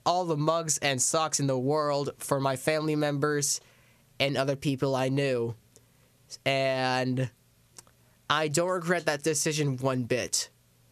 all the mugs and socks in the world for my family members and other people I knew. And I don't regret that decision one bit.